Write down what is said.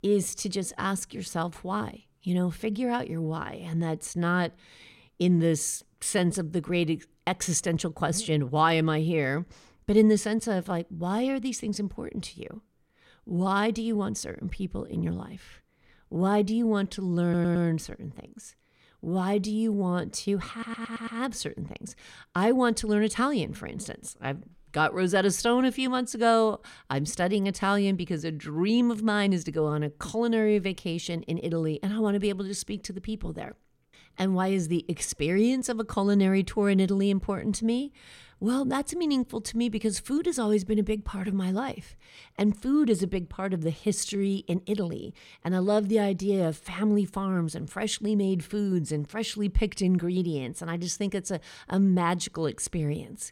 is to just ask yourself why, you know, figure out your why. And that's not in this sense of the great existential question, why am I here? But in the sense of like, why are these things important to you? Why do you want certain people in your life? Why do you want to learn certain things? Why do you want to have certain things? I want to learn Italian, for instance. I've got Rosetta Stone a few months ago. I'm studying Italian because a dream of mine is to go on a culinary vacation in Italy and I want to be able to speak to the people there. And why is the experience of a culinary tour in Italy important to me? Well, that's meaningful to me because food has always been a big part of my life. And food is a big part of the history in Italy. And I love the idea of family farms and freshly made foods and freshly picked ingredients. And I just think it's a, a magical experience.